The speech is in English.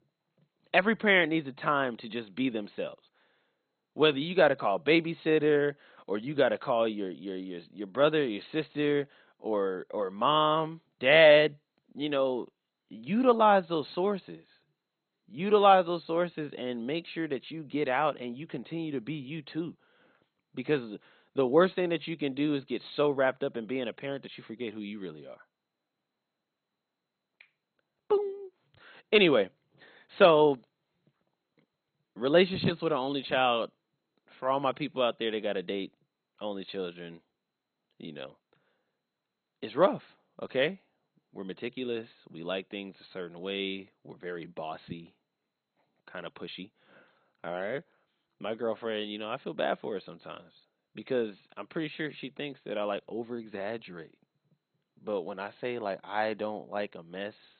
Every parent needs a time to just be themselves. Whether you gotta call babysitter or you gotta call your your your your brother, or your sister, or or mom, dad, you know, utilize those sources. Utilize those sources and make sure that you get out and you continue to be you too, because the worst thing that you can do is get so wrapped up in being a parent that you forget who you really are. Boom. Anyway, so relationships with an only child for all my people out there—they got to date only children. You know, it's rough. Okay we're meticulous we like things a certain way we're very bossy kind of pushy all right my girlfriend you know i feel bad for her sometimes because i'm pretty sure she thinks that i like over exaggerate but when i say like i don't like a mess